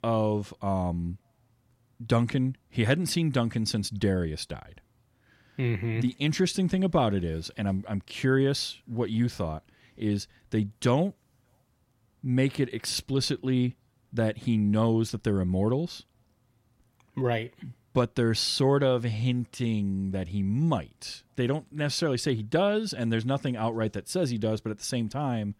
of um, Duncan. He hadn't seen Duncan since Darius died. Mm-hmm. The interesting thing about it is, and I'm I'm curious what you thought is they don't make it explicitly that he knows that they're immortals, right? but they're sort of hinting that he might they don't necessarily say he does and there's nothing outright that says he does but at the same time